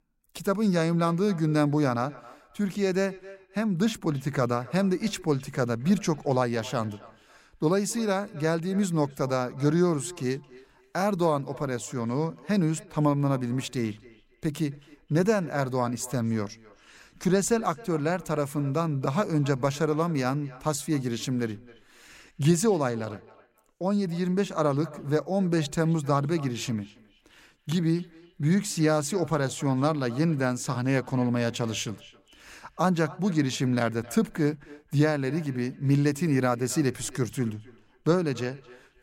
Kitabın yayınlandığı günden bu yana Türkiye'de hem dış politikada hem de iç politikada birçok olay yaşandı. Dolayısıyla geldiğimiz noktada görüyoruz ki Erdoğan operasyonu henüz tamamlanabilmiş değil. Peki neden Erdoğan istenmiyor? Küresel aktörler tarafından daha önce başarılamayan tasfiye girişimleri. Gezi olayları, 17-25 Aralık ve 15 Temmuz darbe girişimi gibi Büyük siyasi operasyonlarla yeniden sahneye konulmaya çalışıldı. Ancak bu girişimlerde tıpkı diğerleri gibi milletin iradesiyle püskürtüldü. Böylece